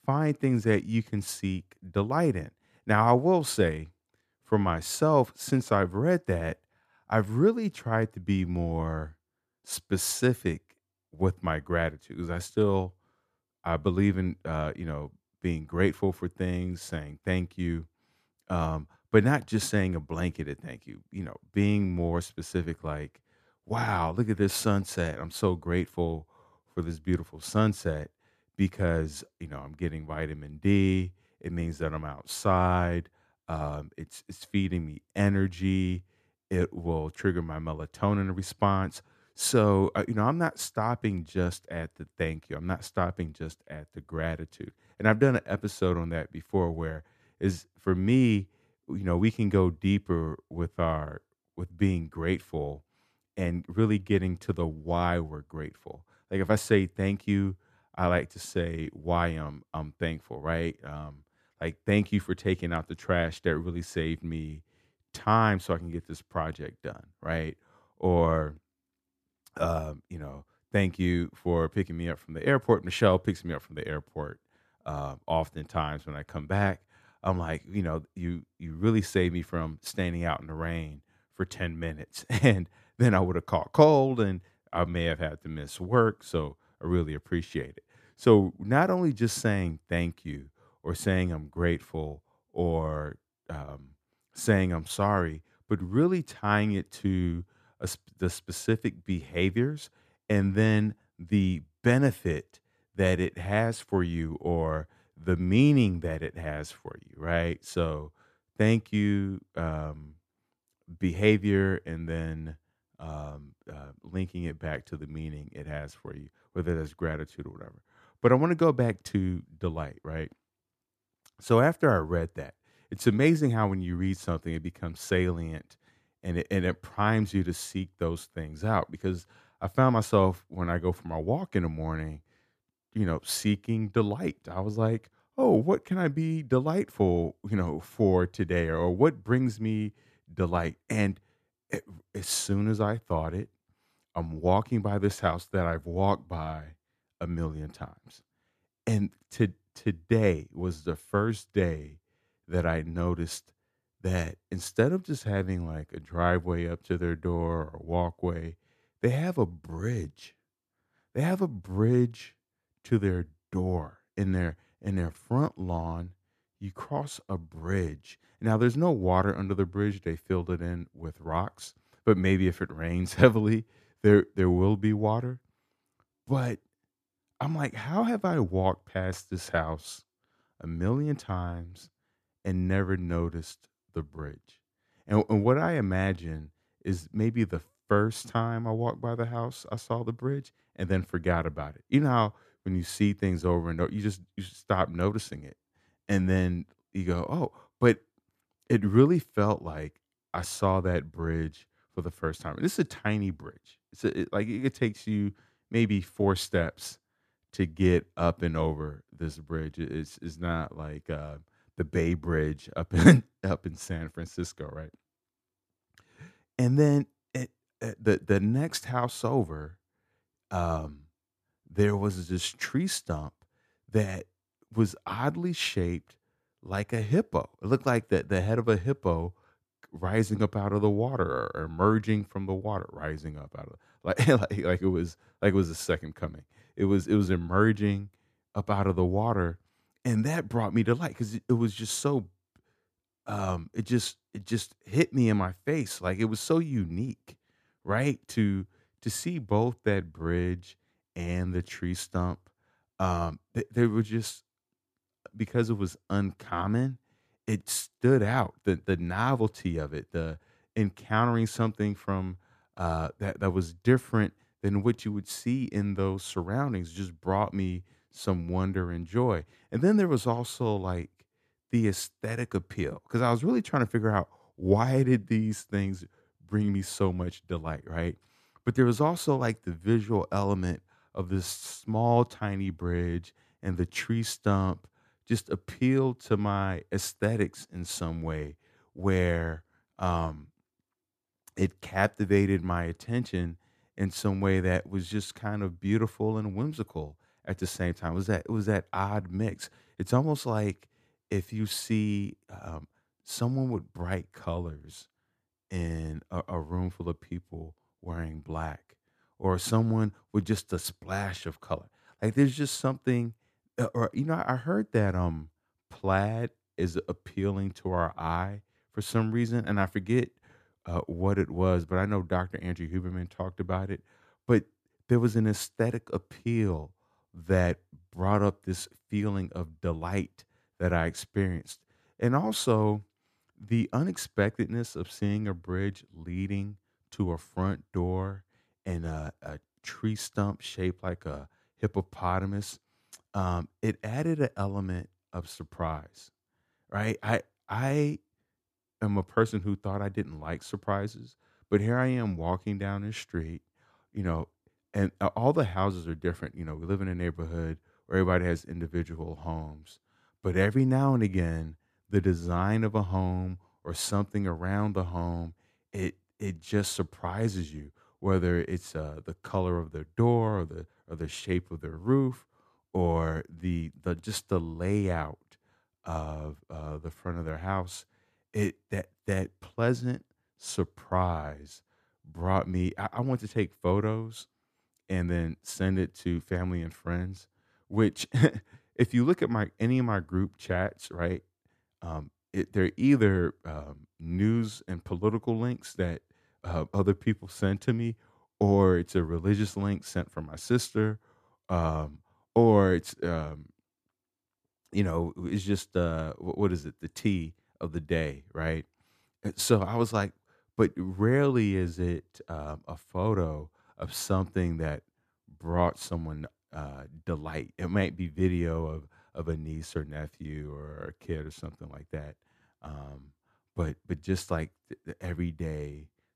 find things that you can seek delight in. Now I will say, for myself, since I've read that, I've really tried to be more specific with my gratitude. Because I still, I believe in uh, you know being grateful for things, saying thank you, um, but not just saying a blanketed thank you. You know, being more specific, like, wow, look at this sunset. I'm so grateful for this beautiful sunset because you know I'm getting vitamin D. It means that I'm outside. Um, it's it's feeding me energy. It will trigger my melatonin response. So uh, you know I'm not stopping just at the thank you. I'm not stopping just at the gratitude. And I've done an episode on that before, where is for me, you know, we can go deeper with our with being grateful, and really getting to the why we're grateful. Like if I say thank you, I like to say why I'm I'm thankful, right? Um, like thank you for taking out the trash that really saved me time so i can get this project done right or uh, you know thank you for picking me up from the airport michelle picks me up from the airport uh, oftentimes when i come back i'm like you know you you really saved me from standing out in the rain for 10 minutes and then i would have caught cold and i may have had to miss work so i really appreciate it so not only just saying thank you or saying I'm grateful or um, saying I'm sorry, but really tying it to a sp- the specific behaviors and then the benefit that it has for you or the meaning that it has for you, right? So, thank you um, behavior and then um, uh, linking it back to the meaning it has for you, whether that's gratitude or whatever. But I wanna go back to delight, right? So, after I read that, it's amazing how when you read something, it becomes salient and it, and it primes you to seek those things out. Because I found myself when I go for my walk in the morning, you know, seeking delight. I was like, oh, what can I be delightful, you know, for today? Or what brings me delight? And it, as soon as I thought it, I'm walking by this house that I've walked by a million times. And today, today was the first day that I noticed that instead of just having like a driveway up to their door or walkway they have a bridge they have a bridge to their door in their in their front lawn you cross a bridge now there's no water under the bridge they filled it in with rocks but maybe if it rains heavily there there will be water but I'm like, how have I walked past this house a million times and never noticed the bridge? And, and what I imagine is maybe the first time I walked by the house, I saw the bridge and then forgot about it. You know how when you see things over and over, you just you just stop noticing it, and then you go, "Oh, but," it really felt like I saw that bridge for the first time. This is a tiny bridge. It's a, it, like it, it takes you maybe four steps to get up and over this bridge It's, it's not like uh, the bay bridge up in, up in san francisco right and then it, it, the, the next house over um, there was this tree stump that was oddly shaped like a hippo it looked like the, the head of a hippo rising up out of the water or emerging from the water rising up out of the like, like, like it was like it was the second coming it was it was emerging up out of the water. And that brought me to light because it, it was just so um it just it just hit me in my face. Like it was so unique, right? To to see both that bridge and the tree stump. Um they, they were just because it was uncommon, it stood out the the novelty of it, the encountering something from uh that, that was different then what you would see in those surroundings just brought me some wonder and joy and then there was also like the aesthetic appeal because i was really trying to figure out why did these things bring me so much delight right but there was also like the visual element of this small tiny bridge and the tree stump just appealed to my aesthetics in some way where um, it captivated my attention In some way that was just kind of beautiful and whimsical at the same time was that it was that odd mix. It's almost like if you see um, someone with bright colors in a a room full of people wearing black, or someone with just a splash of color. Like there's just something, or you know, I heard that um, plaid is appealing to our eye for some reason, and I forget. Uh, what it was but I know dr Andrew Huberman talked about it but there was an aesthetic appeal that brought up this feeling of delight that I experienced and also the unexpectedness of seeing a bridge leading to a front door and a, a tree stump shaped like a hippopotamus um, it added an element of surprise right I I i'm a person who thought i didn't like surprises but here i am walking down the street you know and all the houses are different you know we live in a neighborhood where everybody has individual homes but every now and again the design of a home or something around the home it, it just surprises you whether it's uh, the color of their door or the, or the shape of their roof or the, the just the layout of uh, the front of their house it that that pleasant surprise brought me. I, I want to take photos and then send it to family and friends. Which, if you look at my any of my group chats, right, um, it, they're either um, news and political links that uh, other people sent to me, or it's a religious link sent from my sister, um, or it's um, you know it's just uh what, what is it the tea. Of the day, right? So I was like, but rarely is it uh, a photo of something that brought someone uh, delight. It might be video of, of a niece or nephew or a kid or something like that. Um, but but just like every day